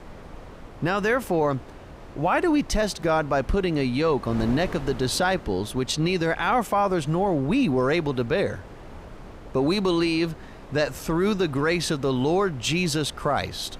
Now, therefore, why do we test God by putting a yoke on the neck of the disciples which neither our fathers nor we were able to bear? But we believe that through the grace of the Lord Jesus Christ